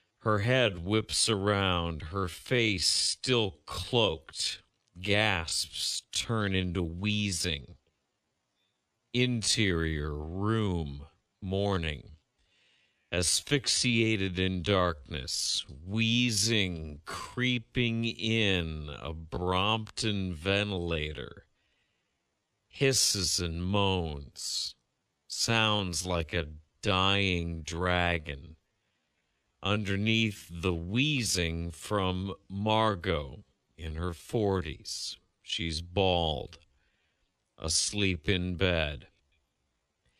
Her head whips around. Her face still cloaked. Gasps turn into wheezing. Interior, room, morning. Asphyxiated in darkness, wheezing, creeping in, a Brompton ventilator. Hisses and moans, sounds like a dying dragon. Underneath the wheezing from Margot in her 40s, she's bald, asleep in bed.